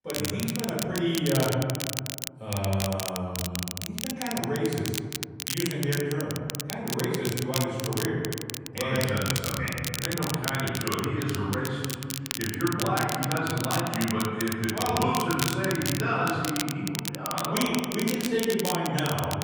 but mm-hmm. he's been a pretty—he's uh, um he's been kind of racist. Using their term, kind of racist throughout his career. And, Let me tell you something. And, there ain't no kind of to it. He is a racist. If you're black, he doesn't like you. But if it well, behooves him to say he does, he, he will. Yeah, I love we, him. we can say goodbye now